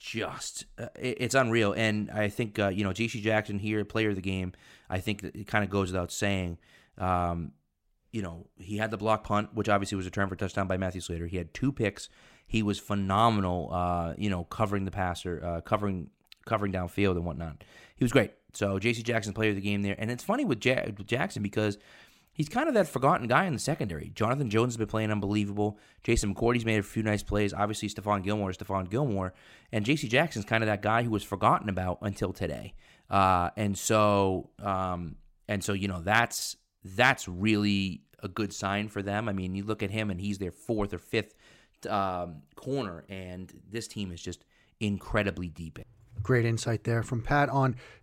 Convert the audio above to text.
just – it's unreal. And I think, uh, you know, J.C. Jackson here, player of the game, I think that it kind of goes without saying, um, you know, he had the block punt, which obviously was a term for a touchdown by Matthew Slater. He had two picks. He was phenomenal, uh, you know, covering the passer, uh, covering, covering downfield and whatnot. He was great. So J.C. Jackson, player of the game there. And it's funny with, ja- with Jackson because – He's kind of that forgotten guy in the secondary. Jonathan Jones has been playing unbelievable. Jason McCourty's made a few nice plays. Obviously, Stephon Gilmore, Stephon Gilmore, and J.C. Jackson's kind of that guy who was forgotten about until today. Uh, and so, um, and so, you know, that's that's really a good sign for them. I mean, you look at him, and he's their fourth or fifth um, corner, and this team is just incredibly deep. In- Great insight there from Pat on